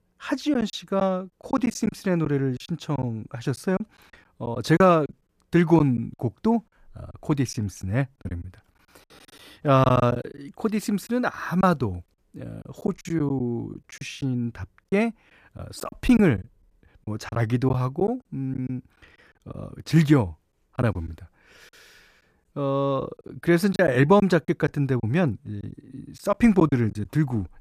하지연 씨가 코디 심슨의 노래를 신청하셨어요. 어, 제가 들고 온 곡도 어, 코디 심슨의 노래입니다. 어, 코디 심슨은 아마도 호주 출신답게 어, 서핑을 잘하기도 하고, 음, 어, 즐겨, 하나 봅니다. 어, 그래서 이제 앨범 자켓 같은 데 보면, 서핑보드를 이제 들고